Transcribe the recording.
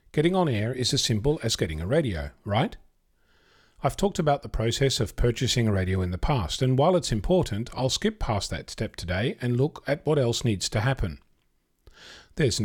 Getting on air is as simple as getting a radio, right? I've talked about the process of purchasing a radio in the past, and while it's important, I'll skip past that step today and look at what else needs to happen. There's an